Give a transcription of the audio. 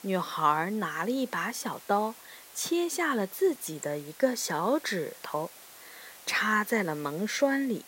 女孩拿了一把小刀，切下了自己的一个小指头，插在了门栓里